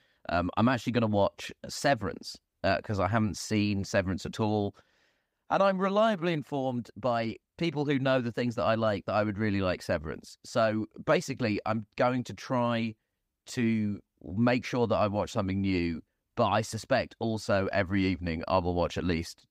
um, I'm actually going to watch Severance because uh, I haven't seen Severance at all. And I'm reliably informed by people who know the things that I like that I would really like Severance. So basically, I'm going to try to make sure that I watch something new. But I suspect also every evening I will watch at least